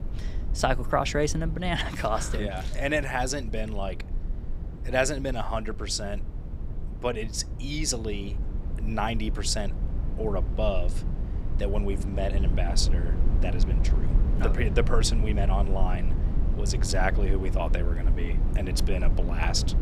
cycle cross race in a banana costume. Yeah. And it hasn't been like it hasn't been a hundred percent, but it's easily ninety percent or above that when we've met an ambassador. That has been true. The, oh, yeah. the person we met online was exactly who we thought they were going to be, and it's been a blast.